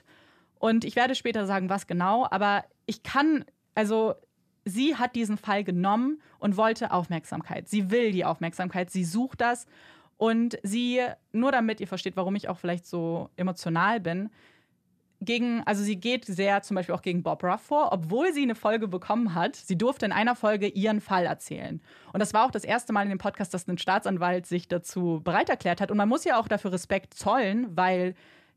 Und ich werde später sagen, was genau, aber ich kann, also sie hat diesen Fall genommen und wollte Aufmerksamkeit. Sie will die Aufmerksamkeit, sie sucht das. Und sie, nur damit ihr versteht, warum ich auch vielleicht so emotional bin. Gegen, also sie geht sehr zum Beispiel auch gegen Bob Ruff vor obwohl sie eine Folge bekommen hat sie durfte in einer Folge ihren Fall erzählen und das war auch das erste Mal in dem Podcast dass ein Staatsanwalt sich dazu bereit erklärt hat und man muss ja auch dafür Respekt zollen weil